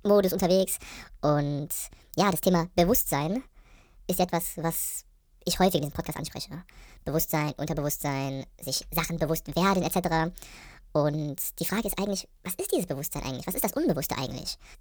Modus unterwegs. Und ja, das Thema Bewusstsein ist ja etwas, was ich häufig in diesem Podcast anspreche. Bewusstsein, Unterbewusstsein, sich Sachen bewusst werden, etc. Und die Frage ist eigentlich, was ist dieses Bewusstsein eigentlich? Was ist das Unbewusste eigentlich?